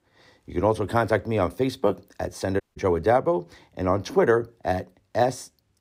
You can also contact me on Facebook at Senator Joe Adabo and on Twitter at S